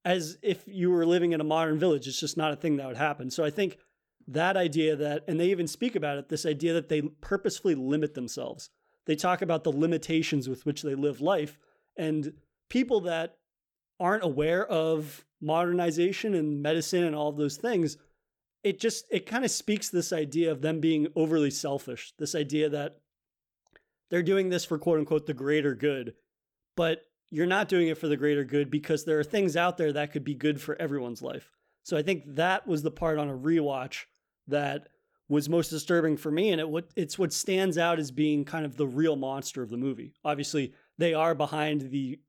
as if you were living in a modern village it's just not a thing that would happen so i think that idea that and they even speak about it this idea that they purposefully limit themselves they talk about the limitations with which they live life and people that aren't aware of modernization and medicine and all of those things it just it kind of speaks this idea of them being overly selfish this idea that they're doing this for quote-unquote the greater good but you're not doing it for the greater good because there are things out there that could be good for everyone's life so i think that was the part on a rewatch that was most disturbing for me and it what it's what stands out as being kind of the real monster of the movie obviously they are behind the